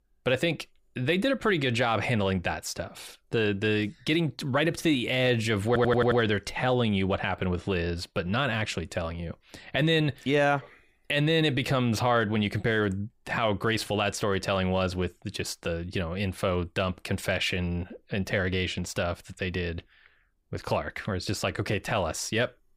but I think they did a pretty good job handling that stuff the the getting right up to the edge of where they're telling you what happened with Liz, but not actually telling you. And then yeah, and then it becomes hard when you compare how graceful that storytelling was with just the you know info dump confession interrogation stuff that they did with Clark where it's just like, okay, tell us, yep,